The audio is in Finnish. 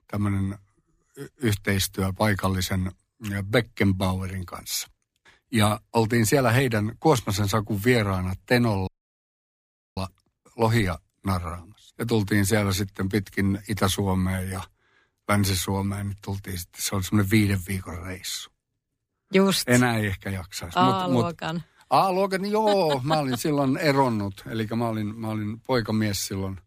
tämmöinen yhteistyö paikallisen Beckenbauerin kanssa. Ja oltiin siellä heidän Kuosmasen Sakun vieraana Tenolla lohia narraamassa. Ja tultiin siellä sitten pitkin Itä-Suomeen ja Vänsi-Suomeen. Tultiin sitten, se oli semmoinen viiden viikon reissu. Just. Enää ehkä jaksaisi. A-luokan. Mut, mut, a-luokan, joo, mä olin silloin eronnut. Eli mä olin, mä olin, poikamies silloin